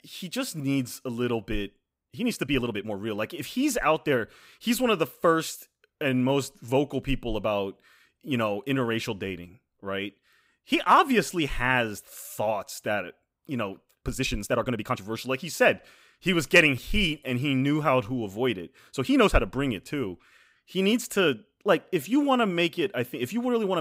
he just needs a little bit he needs to be a little bit more real. Like if he's out there, he's one of the first and most vocal people about you know interracial dating right he obviously has thoughts that you know positions that are going to be controversial like he said he was getting heat and he knew how to avoid it so he knows how to bring it too he needs to like if you want to make it i think if you really want